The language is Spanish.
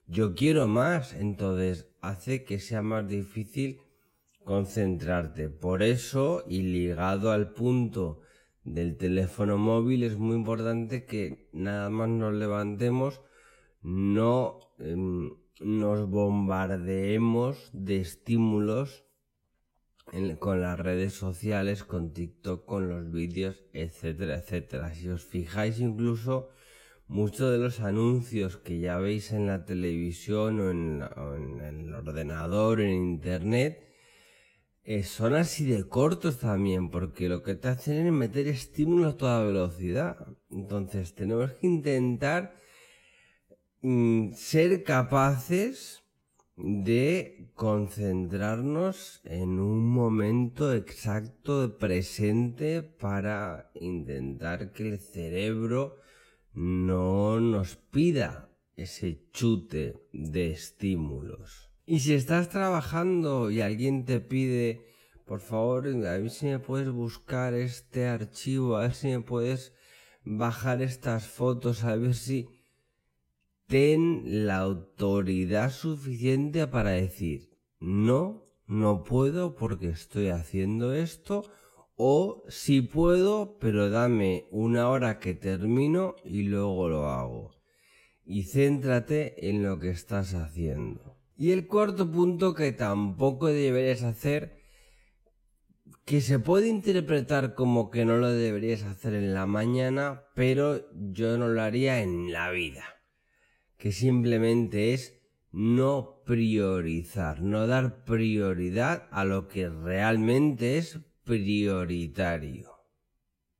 Yo quiero más." Entonces, hace que sea más difícil concentrarte. Por eso, y ligado al punto del teléfono móvil, es muy importante que nada más nos levantemos no nos bombardeemos de estímulos con las redes sociales, con TikTok, con los vídeos, etcétera, etcétera. Si os fijáis incluso muchos de los anuncios que ya veis en la televisión o en, la, en el ordenador, en internet, son así de cortos también, porque lo que te hacen es meter estímulo a toda velocidad. Entonces tenemos que intentar ser capaces de concentrarnos en un momento exacto, presente, para intentar que el cerebro no nos pida ese chute de estímulos. Y si estás trabajando y alguien te pide, por favor, a ver si me puedes buscar este archivo, a ver si me puedes bajar estas fotos, a ver si. Ten la autoridad suficiente para decir: No, no puedo porque estoy haciendo esto. O sí puedo, pero dame una hora que termino y luego lo hago. Y céntrate en lo que estás haciendo. Y el cuarto punto que tampoco deberías hacer, que se puede interpretar como que no lo deberías hacer en la mañana, pero yo no lo haría en la vida. Que simplemente es no priorizar, no dar prioridad a lo que realmente es prioritario.